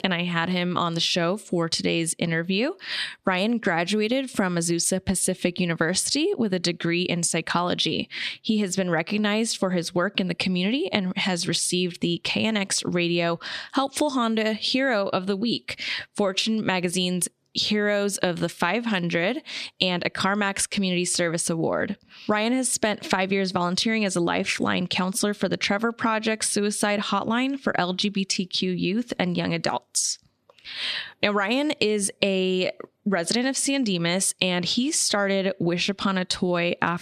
and I had him on the show for today's interview. Ryan graduated from Azusa Pacific University with a degree in psychology. He has been recognized for his work in the community and has received the KNX Radio Helpful Honda Hero of the Week, Fortune Magazine's Heroes of the 500, and a CarMax Community Service Award. Ryan has spent five years volunteering as a lifeline counselor for the Trevor Project Suicide Hotline for LGBTQ youth and young adults. Now, Ryan is a Resident of San Dimas, and he started Wish Upon a Toy